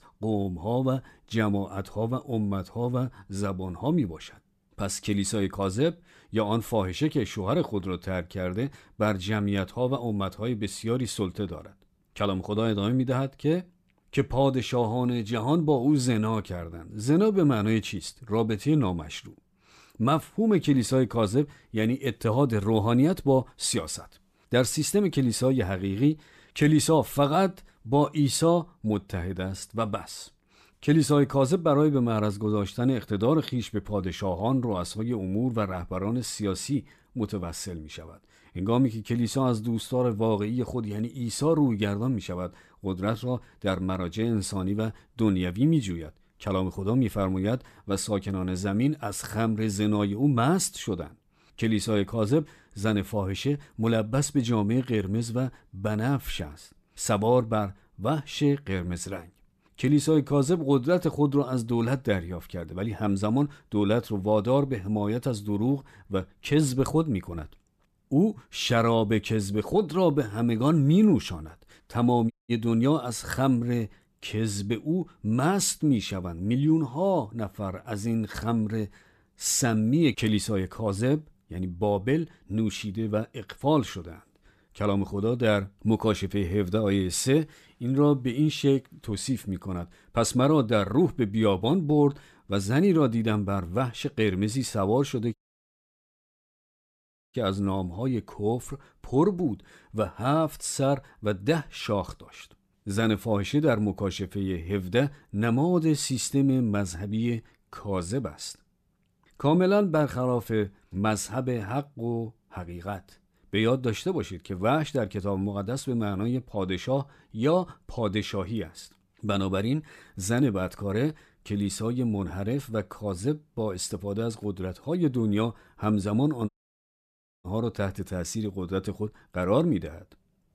قومها و جماعتها و امتها و زبانها میباشد پس کلیسای کاذب یا آن فاحشه که شوهر خود را ترک کرده بر جمعیت ها و امتهای بسیاری سلطه دارد. کلام خدا ادامه میدهد که که پادشاهان جهان با او زنا کردند. زنا به معنای چیست؟ رابطه نامشروع. مفهوم کلیسای کاذب یعنی اتحاد روحانیت با سیاست. در سیستم کلیسای حقیقی کلیسا فقط با عیسی متحد است و بس. کلیسای کاذب برای به معرض گذاشتن اقتدار خیش به پادشاهان، رؤسای امور و رهبران سیاسی متوسل می شود. انگامی که کلیسا از دوستار واقعی خود یعنی ایسا رویگردان می شود، قدرت را در مراجع انسانی و دنیاوی می جوید. کلام خدا می و ساکنان زمین از خمر زنای او مست شدند. کلیسای کاذب زن فاحشه ملبس به جامعه قرمز و بنفش است. سوار بر وحش قرمز رنگ. کلیسای کاذب قدرت خود را از دولت دریافت کرده ولی همزمان دولت را وادار به حمایت از دروغ و کذب خود می کند. او شراب کذب خود را به همگان می نوشاند. تمامی دنیا از خمر کذب او مست می شوند. میلیون ها نفر از این خمر سمی کلیسای کاذب یعنی بابل نوشیده و اقفال شدند. کلام خدا در مکاشفه 17 آیه 3 این را به این شکل توصیف می‌کند. پس مرا در روح به بیابان برد و زنی را دیدم بر وحش قرمزی سوار شده که از نامهای کفر پر بود و هفت سر و ده شاخ داشت. زن فاحشه در مکاشفه 17 نماد سیستم مذهبی کاذب است. کاملا برخلاف مذهب حق و حقیقت. به یاد داشته باشید که وحش در کتاب مقدس به معنای پادشاه یا پادشاهی است. بنابراین زن بدکاره کلیسای منحرف و کاذب با استفاده از قدرت‌های دنیا همزمان آنها را تحت تأثیر قدرت خود قرار می‌دهد.